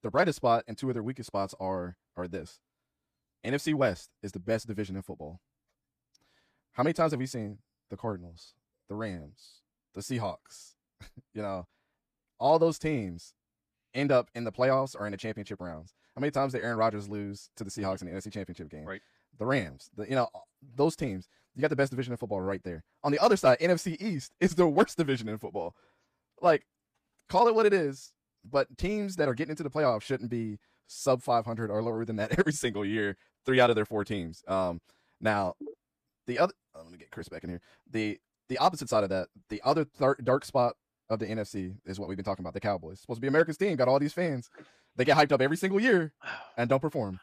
their brightest spot and two of their weakest spots are are this. NFC West is the best division in football. How many times have we seen the Cardinals, the Rams, the Seahawks, you know, all those teams. End up in the playoffs or in the championship rounds. How many times did Aaron Rodgers lose to the Seahawks in the NFC Championship game? Right, the Rams, the you know those teams. You got the best division in football right there. On the other side, NFC East is the worst division in football. Like, call it what it is. But teams that are getting into the playoffs shouldn't be sub five hundred or lower than that every single year. Three out of their four teams. Um, now, the other. Oh, let me get Chris back in here. the The opposite side of that, the other th- dark spot of the NFC is what we've been talking about. The Cowboys it's supposed to be America's team. Got all these fans. They get hyped up every single year and don't perform.